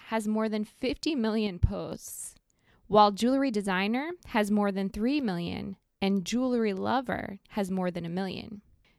has more than 50 million posts, while jewelry designer has more than 3 million. And Jewelry Lover has more than a million.